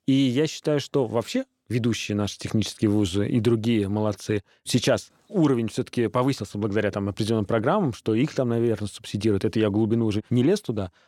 И я считаю, что вообще ведущие наши технические вузы и другие молодцы. Сейчас уровень все таки повысился благодаря там, определенным программам, что их там, наверное, субсидируют. Это я глубину уже не лез туда.